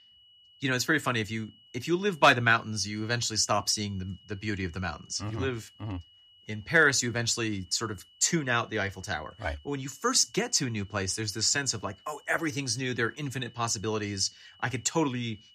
you know it's very funny if you if you live by the mountains you eventually stop seeing the, the beauty of the mountains uh-huh. if you live uh-huh in paris you eventually sort of tune out the eiffel tower right but when you first get to a new place there's this sense of like oh everything's new there are infinite possibilities i could totally